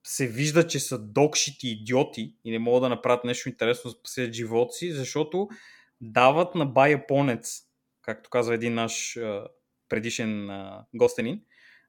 се вижда, че са докшити идиоти и не могат да направят нещо интересно да спасят живота си, защото дават на Бай Понец, както казва един наш предишен гостенин,